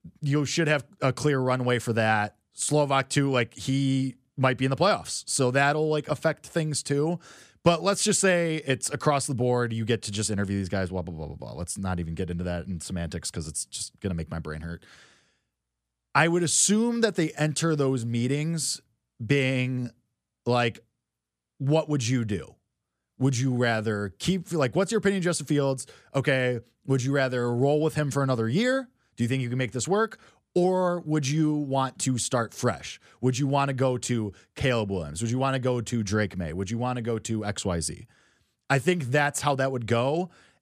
you should have a clear runway for that. Slovak, too, like, he might be in the playoffs. So that'll, like, affect things, too. But let's just say it's across the board. You get to just interview these guys, blah, blah, blah, blah, blah. Let's not even get into that in semantics because it's just going to make my brain hurt. I would assume that they enter those meetings being like, what would you do? Would you rather keep like what's your opinion, Justin Fields? Okay, would you rather roll with him for another year? Do you think you can make this work? Or would you want to start fresh? Would you want to go to Caleb Williams? Would you want to go to Drake May? Would you want to go to XYZ? I think that's how that would go.